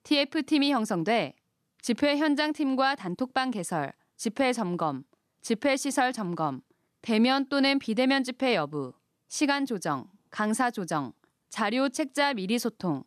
TF팀이 형성돼 집회 현장팀과 단톡방 개설, 집회 점검, 집회 시설 점검, 대면 또는 비대면 집회 여부, 시간 조정, 강사 조정, 자료 책자 미리 소통,